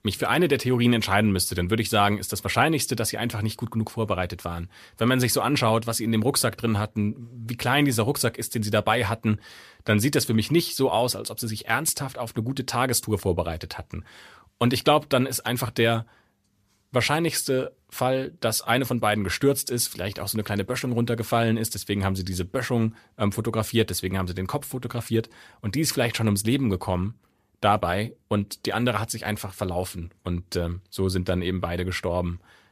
mich für eine der Theorien entscheiden müsste, dann würde ich sagen, ist das Wahrscheinlichste, dass sie einfach nicht gut genug vorbereitet waren. Wenn man sich so anschaut, was sie in dem Rucksack drin hatten, wie klein dieser Rucksack ist, den sie dabei hatten dann sieht das für mich nicht so aus, als ob sie sich ernsthaft auf eine gute Tagestour vorbereitet hatten. Und ich glaube, dann ist einfach der wahrscheinlichste Fall, dass eine von beiden gestürzt ist, vielleicht auch so eine kleine Böschung runtergefallen ist. Deswegen haben sie diese Böschung ähm, fotografiert, deswegen haben sie den Kopf fotografiert. Und die ist vielleicht schon ums Leben gekommen dabei. Und die andere hat sich einfach verlaufen. Und äh, so sind dann eben beide gestorben.